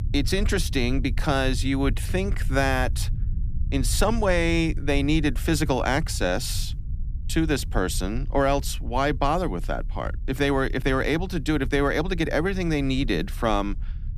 it's interesting because you would think that in some way they needed physical access. To this person, or else, why bother with that part? If they were, if they were able to do it, if they were able to get everything they needed from,